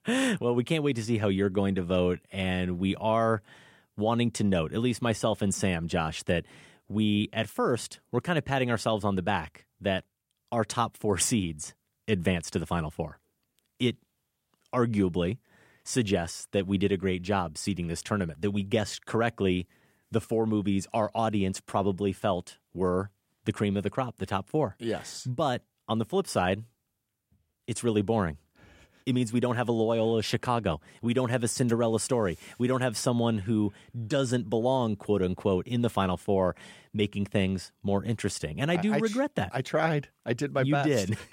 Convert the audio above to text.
Well, we can't wait to see how you're going to vote. And we are wanting to note, at least myself and Sam, Josh, that we, at first, were kind of patting ourselves on the back that our top four seeds advanced to the final four. It arguably suggests that we did a great job seeding this tournament, that we guessed correctly the four movies our audience probably felt were the cream of the crop, the top four. Yes. But on the flip side, it's really boring. It means we don't have a Loyola Chicago. We don't have a Cinderella story. We don't have someone who doesn't belong, quote unquote, in the Final Four, making things more interesting. And I do regret I, I tr- that. I tried. I did my you best. You did.